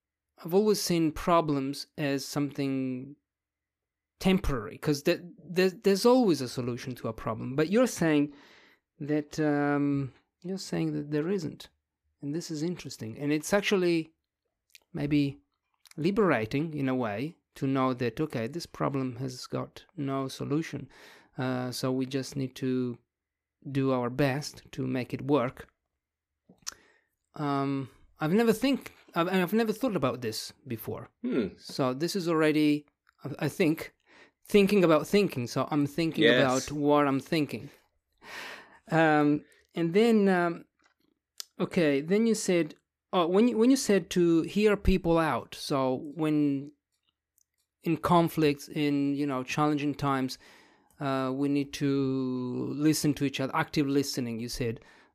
i've always seen problems as something temporary because there, there, there's always a solution to a problem but you're saying that um, you're saying that there isn't and this is interesting and it's actually maybe liberating in a way to know that okay, this problem has got no solution, uh, so we just need to do our best to make it work. Um, I've never think I've, I've never thought about this before. Hmm. So this is already I think thinking about thinking. So I'm thinking yes. about what I'm thinking. Um, and then um, okay, then you said oh when you, when you said to hear people out. So when in conflicts, in you know, challenging times, uh, we need to listen to each other. Active listening, you said.